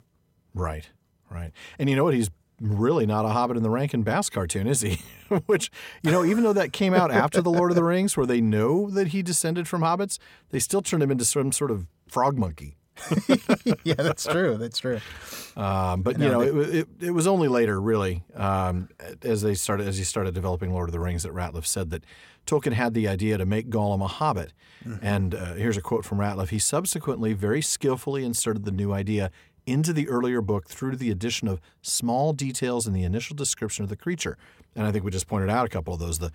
Right, right. And you know what? He's really not a hobbit in the Rankin Bass cartoon, is he? Which you know, even though that came out after the Lord of the Rings, where they know that he descended from hobbits, they still turned him into some sort of frog monkey. yeah, that's true. That's true. Um, but know, you know, they, it, it, it was only later, really, um, as they started, as he started developing Lord of the Rings, that Ratliff said that Tolkien had the idea to make Gollum a hobbit. Mm-hmm. And uh, here's a quote from Ratliff: He subsequently, very skillfully, inserted the new idea into the earlier book through to the addition of small details in the initial description of the creature. And I think we just pointed out a couple of those: the